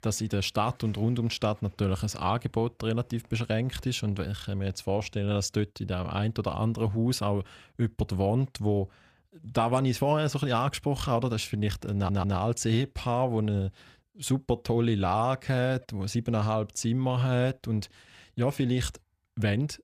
dass in der Stadt und rund um die Stadt natürlich das Angebot relativ beschränkt ist und ich kann mir jetzt vorstellen dass dort in dem ein oder anderen Haus auch über wohnt, Wand wo da waren ich vorher so ein bisschen angesprochen oder das ist vielleicht ein Ehepaar, eine altes Paar wo super tolle Lage hat, wo siebeneinhalb Zimmer hat und ja, vielleicht wollen